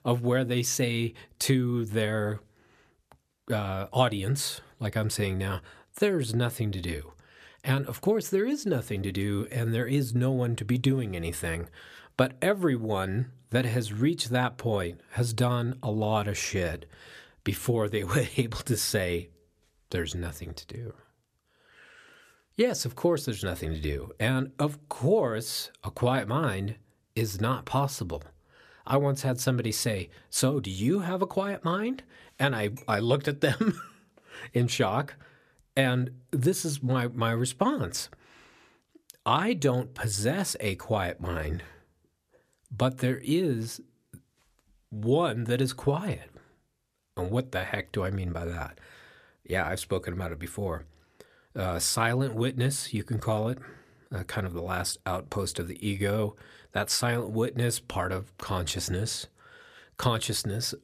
of where they say to their uh, audience, like I'm saying now, there's nothing to do. And of course, there is nothing to do, and there is no one to be doing anything. But everyone that has reached that point has done a lot of shit before they were able to say, there's nothing to do. Yes, of course, there's nothing to do. And of course, a quiet mind is not possible. I once had somebody say, "So, do you have a quiet mind?" And I, I looked at them, in shock. And this is my my response. I don't possess a quiet mind, but there is one that is quiet. And what the heck do I mean by that? Yeah, I've spoken about it before. Uh, silent witness, you can call it. Uh, kind of the last outpost of the ego that silent witness part of consciousness consciousness